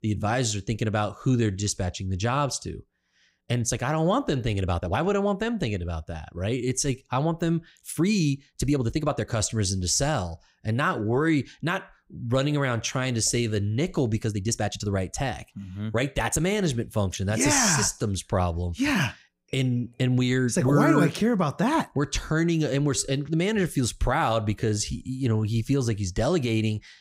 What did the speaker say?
the advisors are thinking about who they're dispatching the jobs to. And it's like, I don't want them thinking about that. Why would I want them thinking about that? Right. It's like I want them free to be able to think about their customers and to sell and not worry, not running around trying to save a nickel because they dispatch it to the right tech, mm-hmm. right? That's a management function. That's yeah. a systems problem. Yeah. And, and we're it's like we're, why do I care about that we're turning and we're and the manager feels proud because he you know he feels like he's delegating